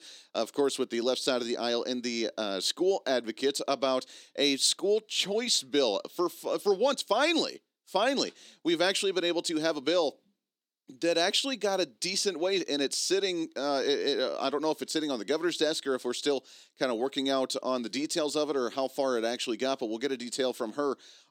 of course, with the left side of the aisle and the uh, school advocates about a school choice bill. For f- for once, finally, finally, we've actually been able to have a bill. That actually got a decent way, and it's sitting. Uh, it, it, I don't know if it's sitting on the governor's desk or if we're still kind of working out on the details of it or how far it actually got, but we'll get a detail from her